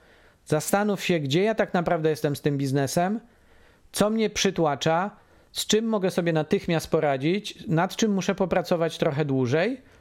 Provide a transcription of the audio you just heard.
zastanów się, gdzie ja tak naprawdę jestem z tym biznesem, co mnie przytłacza, z czym mogę sobie natychmiast poradzić, nad czym muszę popracować trochę dłużej